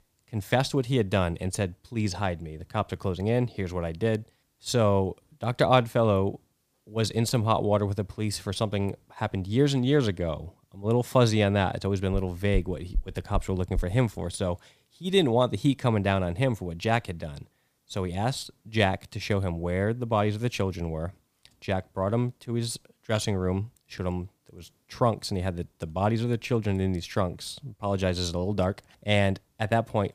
confessed what he had done and said please hide me the cops are closing in here's what i did so dr oddfellow was in some hot water with the police for something happened years and years ago i'm a little fuzzy on that it's always been a little vague what, he, what the cops were looking for him for so he didn't want the heat coming down on him for what jack had done so he asked jack to show him where the bodies of the children were jack brought him to his dressing room showed him there was trunks and he had the, the bodies of the children in these trunks apologizes it's a little dark and at that point